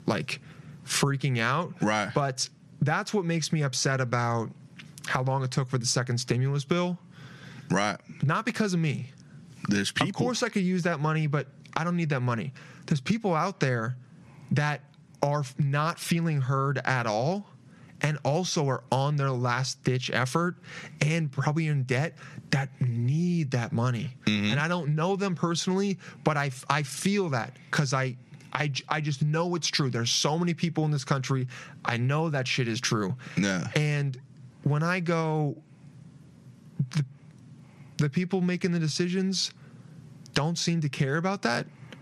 like, Freaking out. Right. But that's what makes me upset about how long it took for the second stimulus bill. Right. Not because of me. There's people. Of course, I could use that money, but I don't need that money. There's people out there that are not feeling heard at all and also are on their last ditch effort and probably in debt that need that money. Mm-hmm. And I don't know them personally, but I, I feel that because I, I, I just know it's true. There's so many people in this country. I know that shit is true. Yeah. And when I go the, the people making the decisions don't seem to care about that.